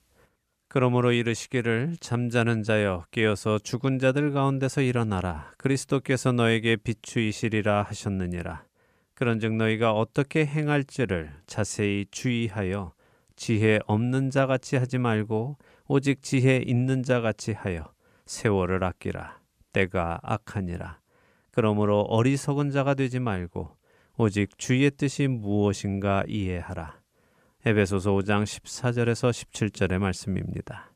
그러므로 이르시기를 잠자는 자여 깨어서 죽은 자들 가운데서 일어나라. 그리스도께서 너에게 비추이시리라 하셨느니라. 그런즉 너희가 어떻게 행할지를 자세히 주의하여 지혜 없는 자 같이 하지 말고 오직 지혜 있는 자 같이 하여 세월을 아끼라. 때가 악하니라. 그러므로 어리석은 자가 되지 말고 오직 주의 뜻이 무엇인가 이해하라. 에베소서 5장 14절에서 17절의 말씀입니다.